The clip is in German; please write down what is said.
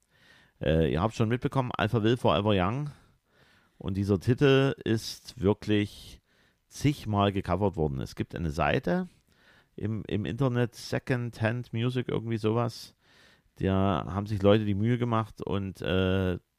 Äh, ihr habt schon mitbekommen, Alpha Will Forever Young. Und dieser Titel ist wirklich zigmal gecovert worden. Es gibt eine Seite im, im Internet, Second Hand Music, irgendwie sowas. Da haben sich Leute die Mühe gemacht und äh,